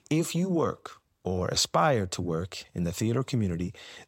If you work or aspire to work in the theater community,